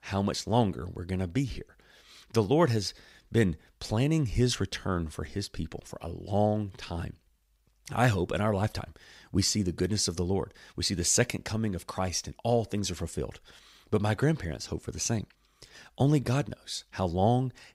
how much longer we're going to be here. The Lord has been planning his return for his people for a long time. I hope in our lifetime we see the goodness of the Lord, we see the second coming of Christ, and all things are fulfilled. But my grandparents hope for the same. Only God knows how long